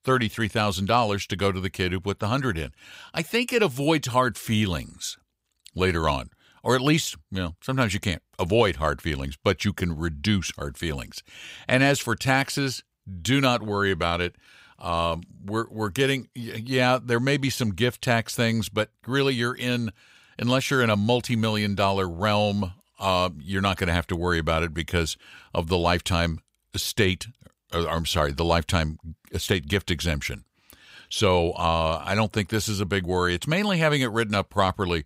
thousand dollars to go to the kid who put the hundred in. I think it avoids hard feelings later on. Or at least, you know, sometimes you can't avoid hard feelings, but you can reduce hard feelings. And as for taxes, do not worry about it. Um, we're, we're getting, yeah, there may be some gift tax things, but really, you're in, unless you're in a multi million dollar realm, uh, you're not going to have to worry about it because of the lifetime estate, or, or I'm sorry, the lifetime estate gift exemption. So uh, I don't think this is a big worry. It's mainly having it written up properly